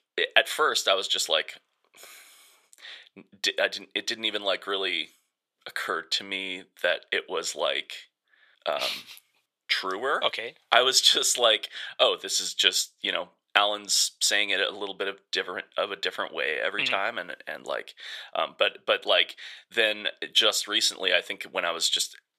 at first, I was just like, I didn't, it didn't even like really occur to me that it was like, um, truer. Okay. I was just like, Oh, this is just, you know, Alan's saying it a little bit of different, of a different way every Mm -hmm. time. And, and like, um, but, but like then just recently, I think when I was just,